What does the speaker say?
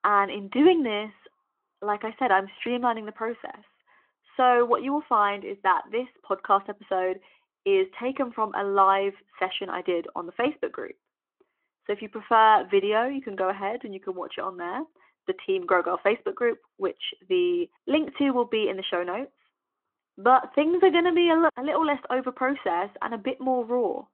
And in doing this, like I said, I'm streamlining the process. So, what you will find is that this podcast episode is taken from a live session I did on the Facebook group. So, if you prefer video, you can go ahead and you can watch it on there, the Team Grow Girl Facebook group, which the link to will be in the show notes. But things are gonna be a, l- a little less over processed and a bit more raw.